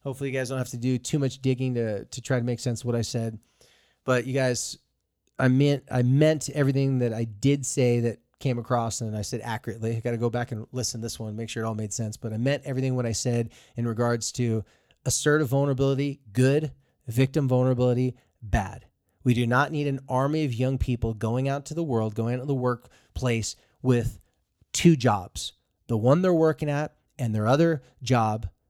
Hopefully you guys don't have to do too much digging to, to try to make sense of what I said. But you guys, I meant I meant everything that I did say that came across and I said accurately. I gotta go back and listen to this one, make sure it all made sense. But I meant everything what I said in regards to assertive vulnerability, good, victim vulnerability, bad. We do not need an army of young people going out to the world, going out to the workplace with two jobs, the one they're working at and their other job.